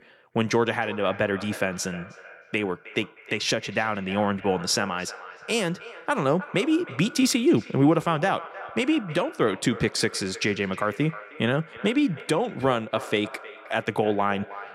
when georgia had a better defense and they were they they shut you down in the orange bowl in the semis and i don't know maybe beat tcu and we would have found out maybe don't throw two pick sixes jj mccarthy you know maybe don't run a fake at the goal line